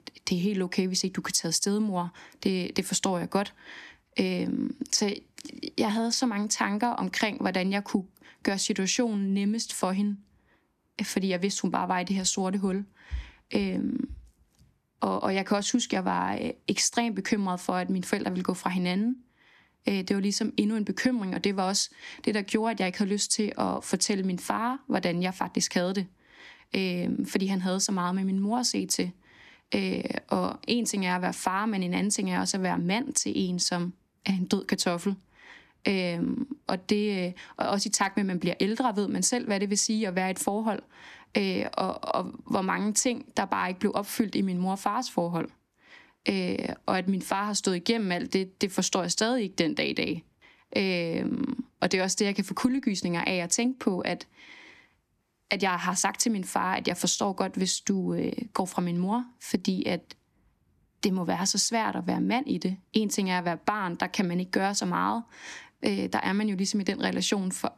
det er helt okay, hvis ikke du kan tage mor? Det, det forstår jeg godt. Øhm, så jeg havde så mange tanker omkring, hvordan jeg kunne gøre situationen nemmest for hende fordi jeg vidste, hun bare var i det her sorte hul. Øh, og, og jeg kan også huske, at jeg var ekstremt bekymret for, at mine forældre ville gå fra hinanden. Øh, det var ligesom endnu en bekymring, og det var også det, der gjorde, at jeg ikke har lyst til at fortælle min far, hvordan jeg faktisk havde det. Øh, fordi han havde så meget med min mor at se til. Øh, og en ting er at være far, men en anden ting er også at være mand til en, som er en død kartoffel. Øhm, og, det, og også i takt med at man bliver ældre Ved man selv hvad det vil sige at være i et forhold øh, og, og hvor mange ting Der bare ikke blev opfyldt i min mor og fars forhold øh, Og at min far har stået igennem alt det Det forstår jeg stadig ikke den dag i dag øh, Og det er også det jeg kan få kuldegysninger af At tænke på At, at jeg har sagt til min far At jeg forstår godt hvis du øh, går fra min mor Fordi at Det må være så svært at være mand i det En ting er at være barn Der kan man ikke gøre så meget der er man jo ligesom i den relation for